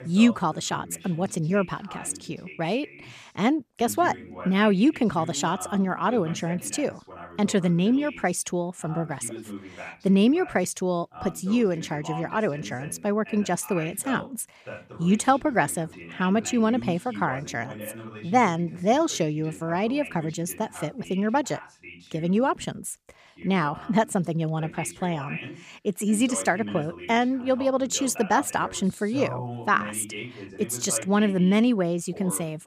you call the shots on what's in your podcast queue, right? And guess what? Now you can call the shots on your auto insurance too. Enter the Name Your Price tool from Progressive. The Name Your Price tool puts you in charge of your auto insurance by working just the way it sounds. You tell Progressive how much you want to pay for car insurance. Then they'll show you a variety of coverages that fit within your budget, giving you options. Now, that's something you'll want to press play on. It's easy to start a quote, and you'll be able to choose the best option for you fast. It's just one of the many ways you can save